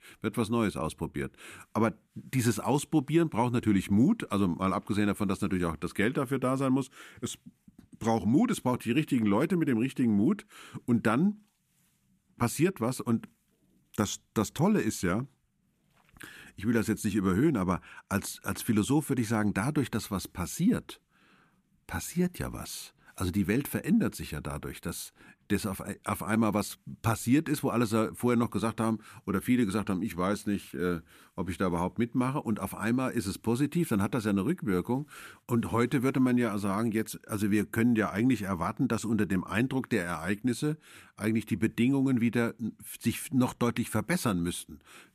wird was Neues ausprobiert. Aber dieses Ausprobieren braucht natürlich Mut. Also, mal abgesehen davon, dass natürlich auch das Geld dafür da sein muss. Es Braucht Mut, es braucht die richtigen Leute mit dem richtigen Mut und dann passiert was. Und das, das Tolle ist ja, ich will das jetzt nicht überhöhen, aber als, als Philosoph würde ich sagen, dadurch, dass was passiert, passiert ja was. Also die Welt verändert sich ja dadurch, dass das auf, auf einmal was passiert ist, wo alles vorher noch gesagt haben oder viele gesagt haben, ich weiß nicht, äh, ob ich da überhaupt mitmache und auf einmal ist es positiv, dann hat das ja eine Rückwirkung und heute würde man ja sagen, jetzt also wir können ja eigentlich erwarten, dass unter dem Eindruck der Ereignisse eigentlich die Bedingungen wieder sich noch deutlich verbessern müssten